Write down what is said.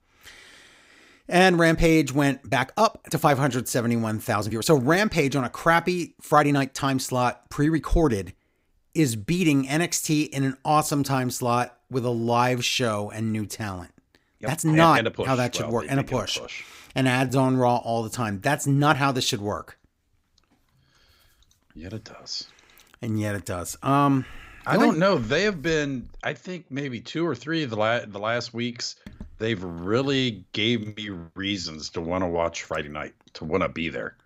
And Rampage went back up to five hundred seventy-one thousand viewers. So Rampage on a crappy Friday night time slot, pre-recorded, is beating NXT in an awesome time slot with a live show and new talent. Yep. That's not and, and how that should well, work. And a push. push, and ads on Raw all the time. That's not how this should work. Yet it does, and yet it does. Um, I don't mean, know. They have been, I think, maybe two or three of the last the last weeks they've really gave me reasons to want to watch Friday night to want to be there.